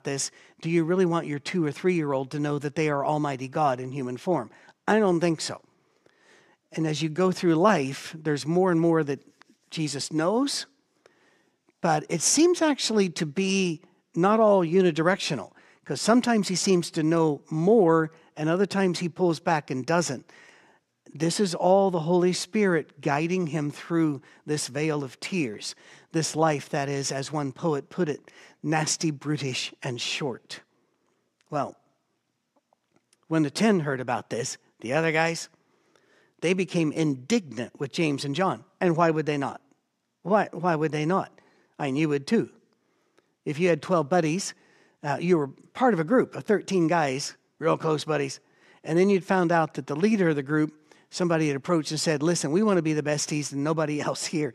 this do you really want your two or three year old to know that they are almighty god in human form i don't think so and as you go through life there's more and more that jesus knows but it seems actually to be not all unidirectional because sometimes he seems to know more and other times he pulls back and doesn't this is all the Holy Spirit guiding him through this veil of tears, this life that is, as one poet put it, nasty, brutish, and short. Well, when the 10 heard about this, the other guys, they became indignant with James and John. And why would they not? Why, why would they not? I knew it too. If you had 12 buddies, uh, you were part of a group of 13 guys, real close buddies, and then you'd found out that the leader of the group, Somebody had approached and said, Listen, we want to be the besties, and nobody else here.